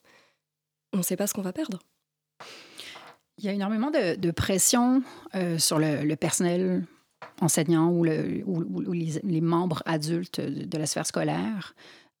ne sait pas ce qu'on va perdre. Il y a énormément de, de pression euh, sur le, le personnel enseignant ou, le, ou, ou les, les membres adultes de la sphère scolaire